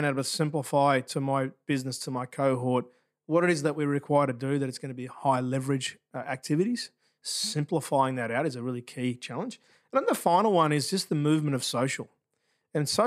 able to simplify to my business, to my cohort, what it is that we require to do that it's going to be high leverage uh, activities. simplifying that out is a really key challenge. and then the final one is just the movement of social. and